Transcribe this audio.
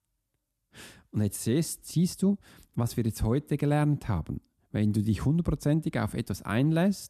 und jetzt siehst, siehst du was wir jetzt heute gelernt haben wenn du dich hundertprozentig auf etwas